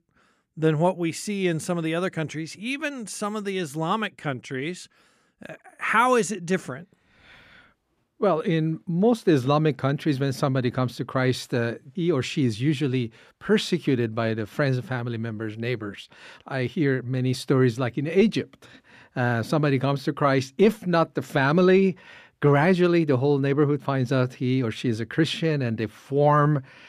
Than what we see in some of the other countries, even some of the Islamic countries. How is it different? Well, in most Islamic countries, when somebody comes to Christ, uh, he or she is usually persecuted by the friends, and family members, neighbors. I hear many stories like in Egypt uh, somebody comes to Christ, if not the family. Gradually, the whole neighborhood finds out he or she is a Christian and they form